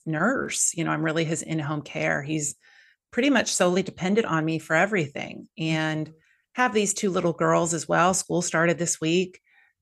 nurse. You know, I'm really his in home care. He's pretty much solely dependent on me for everything. And have these two little girls as well. School started this week,